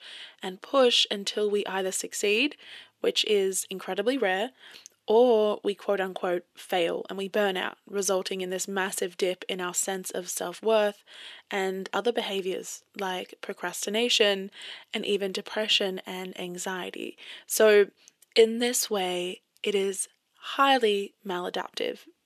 and push until we either succeed. Which is incredibly rare, or we quote unquote fail and we burn out, resulting in this massive dip in our sense of self worth and other behaviors like procrastination and even depression and anxiety. So, in this way, it is highly maladaptive,